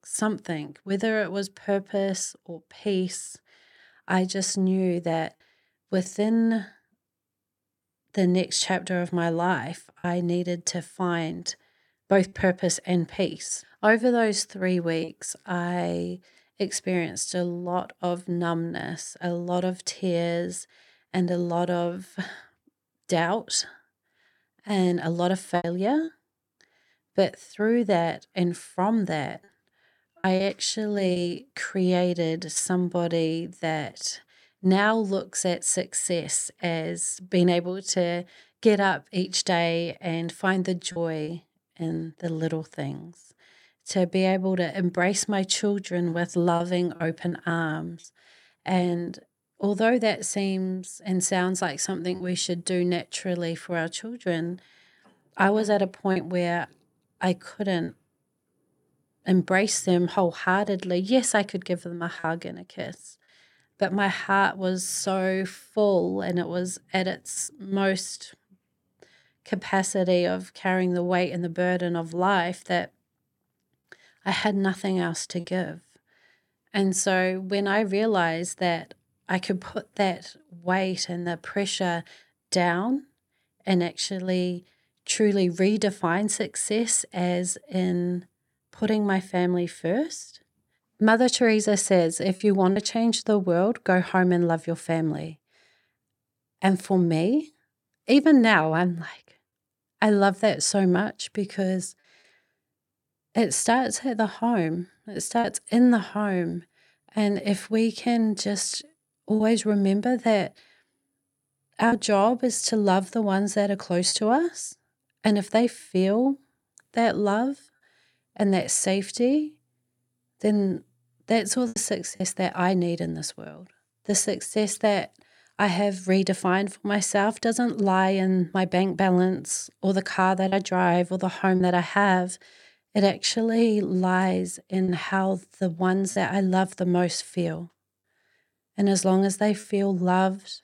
something, whether it was purpose or peace. I just knew that within the next chapter of my life, I needed to find both purpose and peace. Over those three weeks, I experienced a lot of numbness, a lot of tears, and a lot of doubt, and a lot of failure. But through that and from that, I actually created somebody that now looks at success as being able to get up each day and find the joy in the little things, to be able to embrace my children with loving, open arms. And although that seems and sounds like something we should do naturally for our children, I was at a point where. I couldn't embrace them wholeheartedly. Yes, I could give them a hug and a kiss, but my heart was so full and it was at its most capacity of carrying the weight and the burden of life that I had nothing else to give. And so when I realized that I could put that weight and the pressure down and actually. Truly redefine success as in putting my family first. Mother Teresa says, if you want to change the world, go home and love your family. And for me, even now, I'm like, I love that so much because it starts at the home, it starts in the home. And if we can just always remember that our job is to love the ones that are close to us. And if they feel that love and that safety, then that's all the success that I need in this world. The success that I have redefined for myself doesn't lie in my bank balance or the car that I drive or the home that I have. It actually lies in how the ones that I love the most feel. And as long as they feel loved